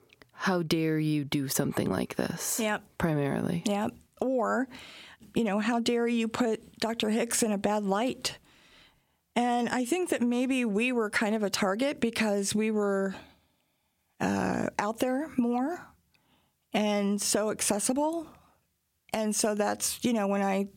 "How dare you do something like this?" Yeah, primarily. Yeah, or you know, how dare you put Dr. Hicks in a bad light? And I think that maybe we were kind of a target because we were uh, out there more and so accessible. And so that's, you know, when I,